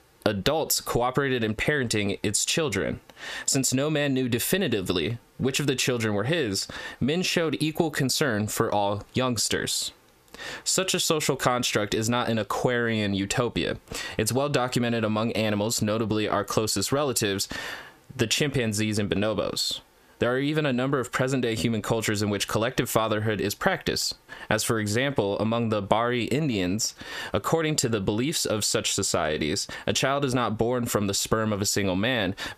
adults cooperated in parenting its children. Since no man knew definitively which of the children were his, Men showed equal concern for all youngsters. Such a social construct is not an aquarian utopia. It's well documented among animals, notably our closest relatives, the chimpanzees and bonobos. There are even a number of present day human cultures in which collective fatherhood is practiced. As, for example, among the Bari Indians, according to the beliefs of such societies, a child is not born from the sperm of a single man,